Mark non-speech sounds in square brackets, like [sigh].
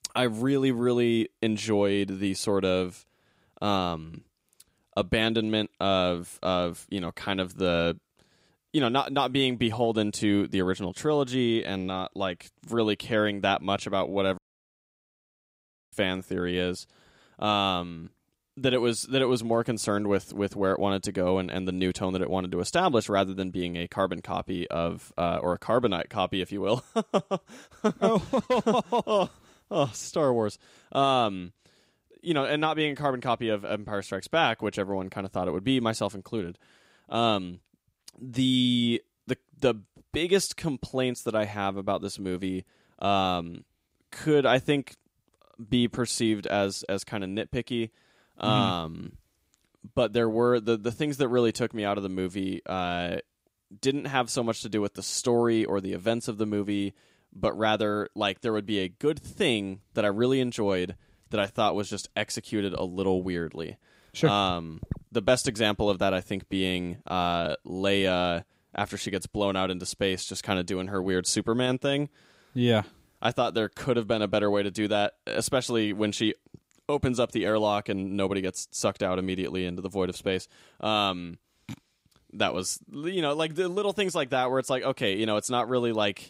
I really, really enjoyed the sort of um, abandonment of, of, you know, kind of the. You know not not being beholden to the original trilogy and not like really caring that much about whatever fan theory is um, that it was that it was more concerned with, with where it wanted to go and, and the new tone that it wanted to establish rather than being a carbon copy of uh, or a carbonite copy if you will [laughs] oh, [laughs] oh, oh, oh, oh, oh, star wars um, you know and not being a carbon copy of Empire Strikes Back, which everyone kind of thought it would be myself included um the the The biggest complaints that I have about this movie um, could I think be perceived as as kind of nitpicky. Mm. Um, but there were the the things that really took me out of the movie uh, didn't have so much to do with the story or the events of the movie, but rather like there would be a good thing that I really enjoyed that I thought was just executed a little weirdly. Sure. Um the best example of that I think being uh Leia after she gets blown out into space just kind of doing her weird superman thing. Yeah. I thought there could have been a better way to do that especially when she opens up the airlock and nobody gets sucked out immediately into the void of space. Um that was you know like the little things like that where it's like okay, you know, it's not really like